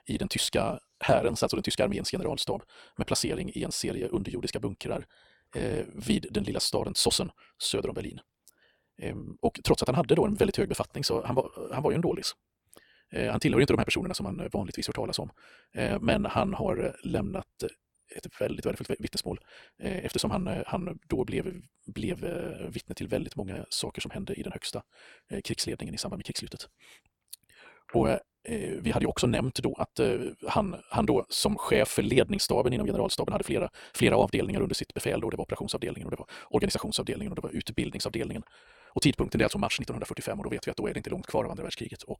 i den tyska Härens, alltså den tyska arméns generalstab med placering i en serie underjordiska bunkrar vid den lilla staden Sossen söder om Berlin. Och trots att han hade då en väldigt hög befattning så han var, han var ju en doldis. Han tillhör ju inte de här personerna som man vanligtvis hör talas om. Men han har lämnat ett väldigt värdefullt vittnesmål eh, eftersom han, han då blev, blev vittne till väldigt många saker som hände i den högsta eh, krigsledningen i samband med Och eh, vi hade ju också nämnt då att han, han då som chef för ledningsstaben inom generalstaben hade flera, flera avdelningar under sitt befäl. Då. Det var operationsavdelningen och det var organisationsavdelningen och det var utbildningsavdelningen. Och tidpunkten, det är alltså mars 1945 och då vet vi att då är det inte långt kvar av andra världskriget